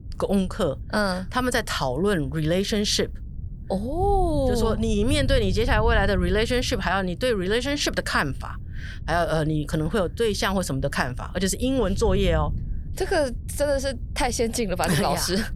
功课，嗯，他们在讨论 relationship 哦，就是、说你面对你接下来未来的 relationship，还有你对 relationship 的看法，还有呃，你可能会有对象或什么的看法，而且是英文作业哦。这个真的是太先进了吧，老师